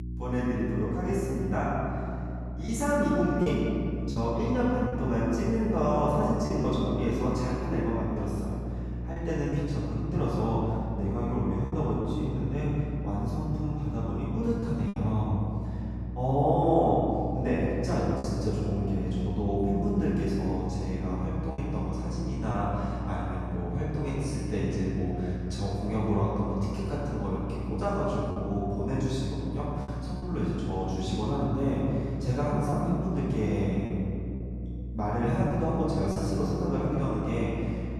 보내드리도록 하겠습니다. 2320님, 저 1년 반 동안 찍은 거, 사진 찍은 거 정리해서 작은 앨범 만들었어요. 할 때는 귀찮고 힘들어서 내가 이걸 왜 한다고 했지 했는데, 완성품 받아보니 뿌듯하네요. 어, 근데 액자 이거 진짜 좋은 게 저도 팬분들께서 제가 활동했던 거 사진이나 아니면 뭐 활동했을 때 이제 뭐저 공연 보러 왔던 거 티켓 같은 거 이렇게 꽂아가지고 보내주시거든요. 선물로 이제 저 주시곤 하는데 제가 항상 팬분들께 말을 하기도 하고 제가 스스로 생각을 하기도 하는 게